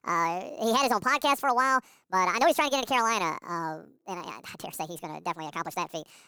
Uh, he had his own podcast for a while, but I know he's trying to get into Carolina, uh, and I, I dare say he's going to definitely accomplish that feat.